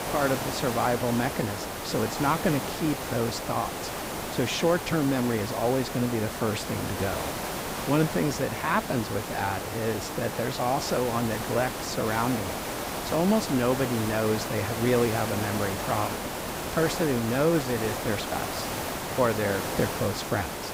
part of the survival mechanism. So it's not going to keep those thoughts. So short term memory is always going to be the first thing to go. One of the things that happens with that is that there's also a neglect surrounding it. So almost nobody knows they really have a memory problem. The person who knows it is their spouse or their, their close friends.